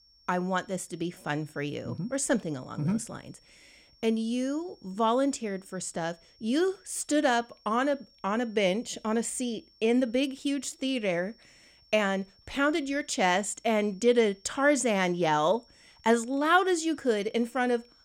i want this to be fun for you mm-hmm. or something along mm-hmm. those lines and you volunteered for stuff you stood up on a on a bench on a seat in the big huge theater and pounded your chest and did a tarzan yell as loud as you could in front of